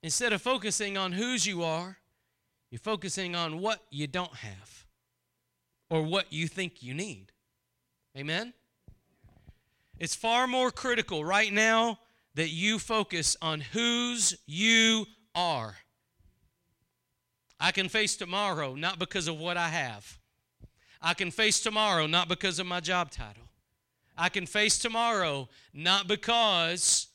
Instead of focusing on whose you are, you're focusing on what you don't have or what you think you need. Amen? It's far more critical right now that you focus on whose you are. I can face tomorrow not because of what I have. I can face tomorrow not because of my job title. I can face tomorrow not because